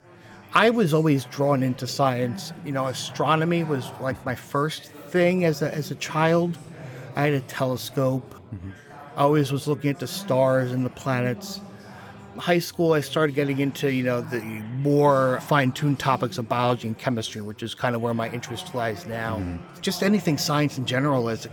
I was always drawn into science. You know, astronomy was like mm-hmm. my first thing as a as a child. I had a telescope. Mm-hmm. I always was looking at the stars and the planets. High school, I started getting into, you know, the more fine tuned topics of biology and chemistry, which is kind of where my interest lies now. Mm -hmm. Just anything science in general as a